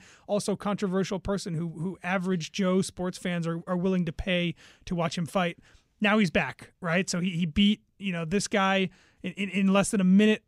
also controversial person who who average Joe sports fans are, are willing to pay to watch him fight. Now he's back, right? So he he beat you know this guy in, in less than a minute